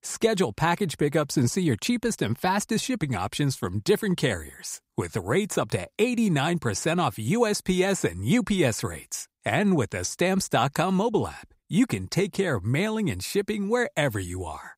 Schedule package pickups and see your cheapest and fastest shipping options from different carriers. With rates up to 89% off USPS and UPS rates. And with the Stamps.com mobile app, you can take care of mailing and shipping wherever you are.